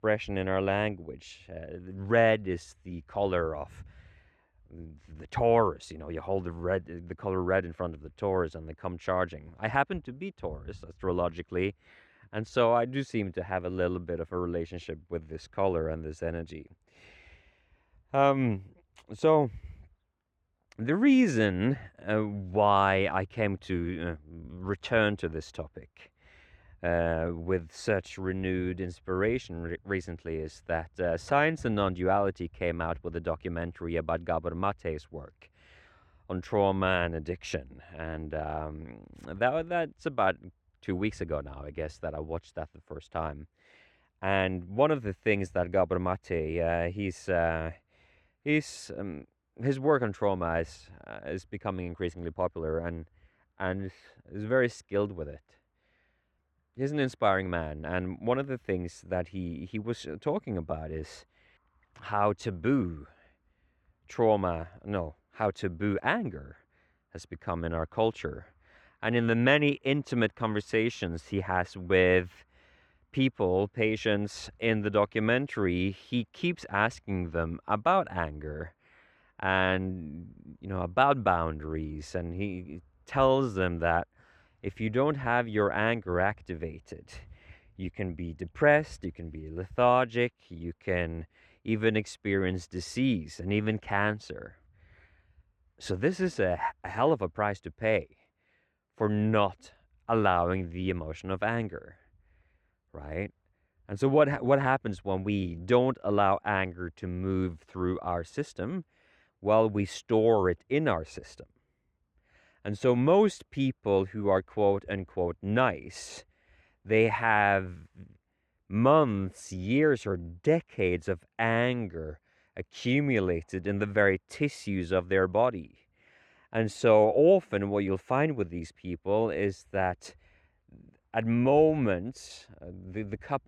in our language, uh, red is the color of the Taurus. You know, you hold the red, the color red, in front of the Taurus, and they come charging. I happen to be Taurus astrologically, and so I do seem to have a little bit of a relationship with this color and this energy. Um, so, the reason uh, why I came to uh, return to this topic. Uh, with such renewed inspiration re- recently, is that uh, Science and Non-Duality came out with a documentary about Gabor Maté's work on trauma and addiction. And um, that, that's about two weeks ago now, I guess, that I watched that the first time. And one of the things that Gabor Maté, uh, he's, uh, he's, um, his work on trauma is, uh, is becoming increasingly popular and, and is very skilled with it. He's an inspiring man, and one of the things that he, he was talking about is how taboo trauma, no, how taboo anger has become in our culture. And in the many intimate conversations he has with people, patients in the documentary, he keeps asking them about anger and, you know, about boundaries, and he tells them that if you don't have your anger activated you can be depressed you can be lethargic you can even experience disease and even cancer so this is a hell of a price to pay for not allowing the emotion of anger right and so what what happens when we don't allow anger to move through our system well we store it in our system and so, most people who are quote unquote nice, they have months, years, or decades of anger accumulated in the very tissues of their body. And so, often what you'll find with these people is that at moments the, the cup